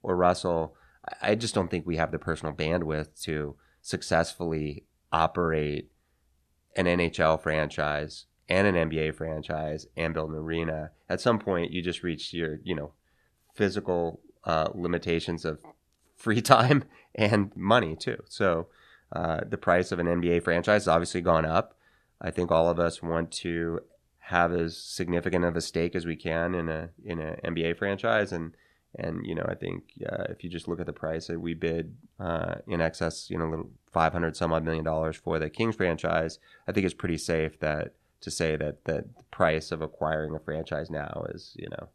Or Russell, I just don't think we have the personal bandwidth to successfully operate an NHL franchise and an NBA franchise and build an arena. At some point, you just reach your you know physical uh, limitations of free time and money too. So uh, the price of an NBA franchise has obviously gone up. I think all of us want to have as significant of a stake as we can in a in an NBA franchise and. And you know, I think uh, if you just look at the price that we bid uh, in excess, you know, a little five hundred, some odd million dollars for the Kings franchise, I think it's pretty safe that to say that, that the price of acquiring a franchise now is you know